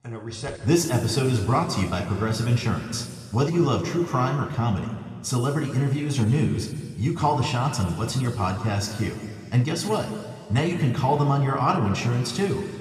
and a reception. This episode is brought to you by Progressive Insurance. Whether you love true crime or comedy, celebrity interviews or news, you call the shots on what's in your podcast queue. And guess what? Now you can call them on your auto insurance too,